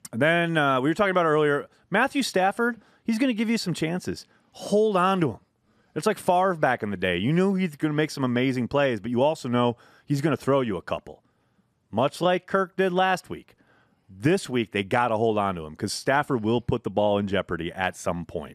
and then uh, we were talking about it earlier matthew stafford he's going to give you some chances hold on to him it's like Favre back in the day you knew he's going to make some amazing plays but you also know he's going to throw you a couple much like kirk did last week this week they got to hold on to him because stafford will put the ball in jeopardy at some